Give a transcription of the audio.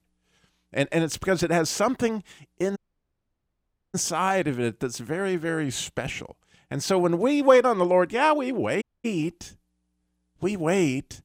And, and it's because it has something inside of it that's very, very special. And so when we wait on the Lord, yeah, we wait, we wait,